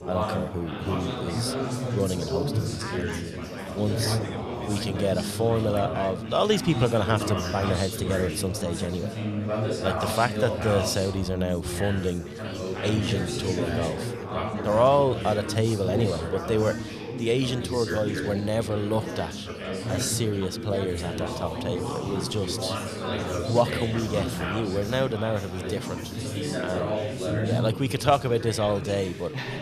I don't care who who is running and hosting these events once we can get a formula of all these people are going to have to bang their heads together at some stage anyway like the fact that the saudis are now funding asian tour golf they're all at a table anyway but they were the asian tour guys were never looked at as serious players at that top table it was just no what can we get from you where now the narrative is different and yeah like we could talk about this all day but